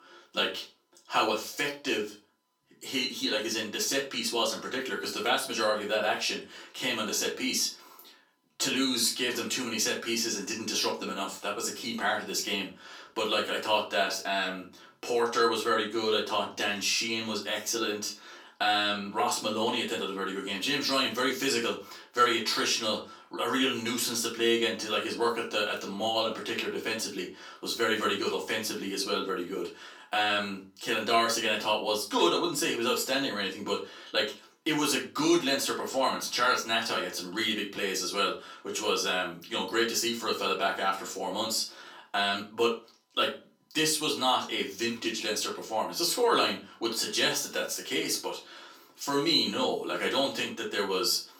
like how effective he, he like is in the set piece was in particular because the vast majority of that action came on the set piece toulouse gave them too many set pieces and didn't disrupt them enough that was a key part of this game but like i thought that um Porter was very good. I thought Dan Sheehan was excellent. Um, Ross Maloney at the end of a very good game. James Ryan very physical, very attritional, a real nuisance to play against like his work at the at the mall in particular defensively was very very good offensively as well, very good. Um Dorris, again I thought was good. I wouldn't say he was outstanding or anything, but like it was a good Leinster performance. Charles Natai had some really big plays as well, which was um, you know great to see for a fella back after 4 months. Um, but like this was not a vintage Leinster performance. The scoreline would suggest that that's the case, but for me, no. Like I don't think that there was